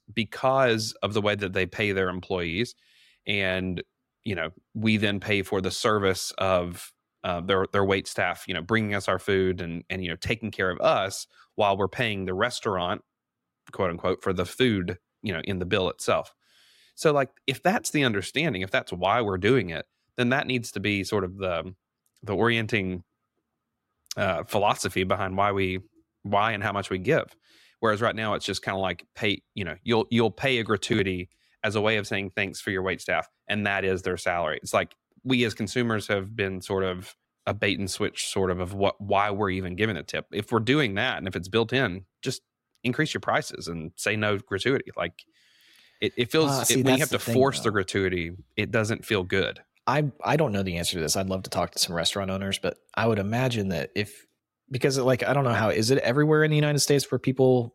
because of the way that they pay their employees and you know we then pay for the service of uh, their, their wait staff you know, bringing us our food and, and you know taking care of us while we're paying the restaurant, quote unquote for the food. You know, in the bill itself. So, like, if that's the understanding, if that's why we're doing it, then that needs to be sort of the the orienting uh, philosophy behind why we, why and how much we give. Whereas right now, it's just kind of like pay. You know, you'll you'll pay a gratuity as a way of saying thanks for your wait staff and that is their salary. It's like we as consumers have been sort of a bait and switch sort of of what why we're even giving a tip if we're doing that, and if it's built in, just. Increase your prices and say no gratuity. Like it, it feels, uh, if we have to the force the gratuity, it doesn't feel good. I, I don't know the answer to this. I'd love to talk to some restaurant owners, but I would imagine that if, because like, I don't know how is it everywhere in the United States where people